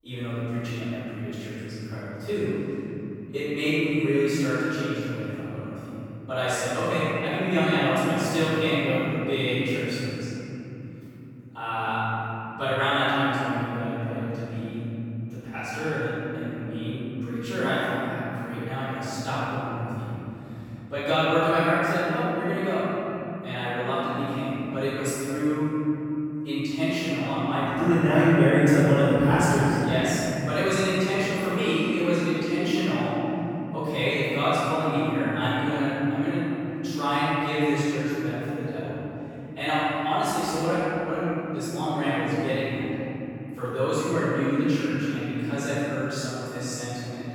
even though the preaching at my previous church was incredible too, it made me really start to change the way I thought about Northview. But I said, "Okay, I can do young adults, but I still can't go to the big church service." Uh, but around that time is when you got invited to be the pastor and the and the main preacher, and I thought, "Ah, great! Now I got to stop going to Northview." But God worked on my heart and said, "Nope, you're going to go," and I reluctantly came. But it was through intentional on my part. Dude, and now you're married to one of the pastors. Yes. But it was an intentional for me, it was an intentional, okay, if God's calling me here, I'm gonna I'm gonna try and give this church the benefit of the doubt. And honestly, so what I'm what I'm this long ramble is getting at for those who are new to the church, and because I've heard some of this sentiment